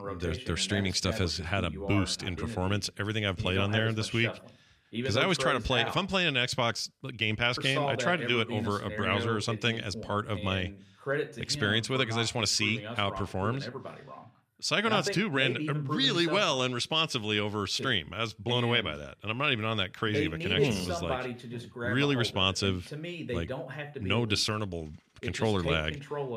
their, their streaming stuff has had a boost in performance everything i've played on there this week because i always try to play if i'm playing an xbox game pass game i try to do it over a browser or something as part of my experience with it because i just want to see how it performs Psychonauts 2 ran really well and responsively over stream. I was blown away by that. And I'm not even on that crazy of a connection. Hmm. It was like really responsive, like no discernible controller lag.